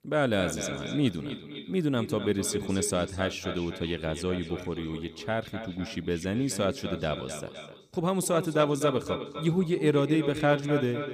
بله عزیز من میدونم میدونم تا برسی خونه ساعت هشت شده و تا یه غذای بخوری و یه چرخی تو گوشی بزنی ساعت شده دوازده خب همون ساعت دوازده بخواب یهو یه, یه ای به خرج بده